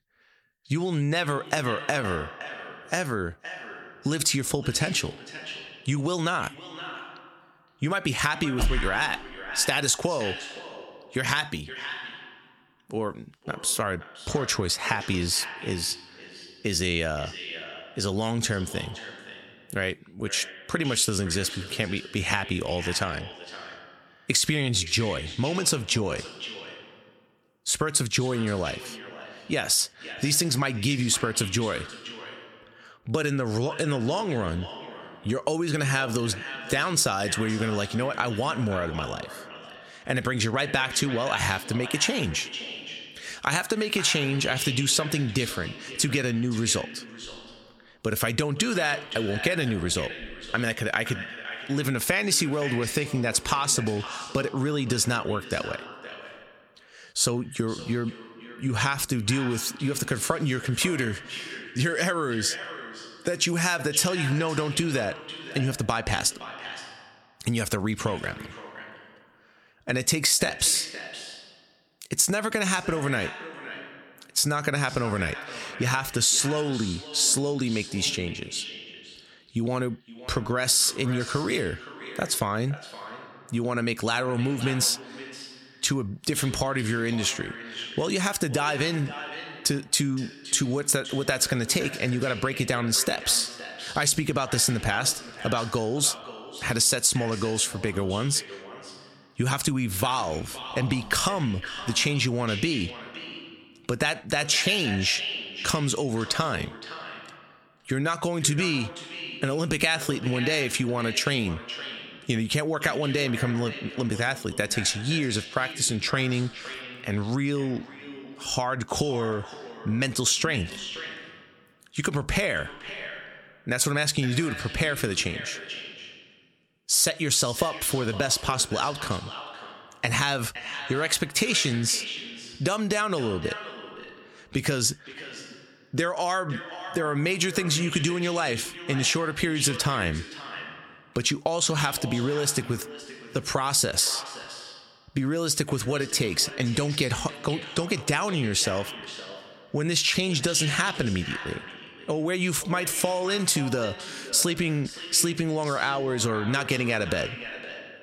you will never, ever, ever, ever live to your full potential. You will not. You might be happy with what you're at. Status quo, you're happy. Or, I'm sorry, poor choice. Happy is, is, is a, uh, a long term thing, right? Which pretty much doesn't exist because you can't be, be happy all the time experience joy moments of joy spurts of joy in your life yes these things might give you spurts of joy but in the in the long run you're always going to have those downsides where you're going to be like you know what i want more out of my life and it brings you right back to well i have to make a change i have to make a change i have to do something different to get a new result but if i don't do that i won't get a new result i mean i could i could live in a fantasy world where thinking that's possible but it really does not work that way. So you're you're you have to deal with you have to confront your computer your errors that you have that tell you no don't do that and you have to bypass them. And you have to reprogram them. And it takes steps. It's never going to happen overnight. It's not going to happen overnight. You have to slowly slowly make these changes. You want to progress in your career that's fine you want to make lateral movements to a different part of your industry well you have to dive in to to to what's that, what that's going to take and you got to break it down in steps I speak about this in the past about goals how to set smaller goals for bigger ones you have to evolve and become the change you want to be but that that change comes over time you're not going to be... An Olympic athlete in one day, if you want to train, you know, you can't work out one day and become an Olympic athlete. That takes years of practice and training and real hardcore mental strength. You can prepare. And that's what I'm asking you to do to prepare for the change. Set yourself up for the best possible outcome and have your expectations dumbed down a little bit because there are there are major things you could do in your life in the shorter periods of time, but you also have to be realistic with the process, be realistic with what it takes and don't get, don't get down on yourself when this change doesn't happen immediately or where you f- might fall into the sleeping, sleeping longer hours or not getting out of bed.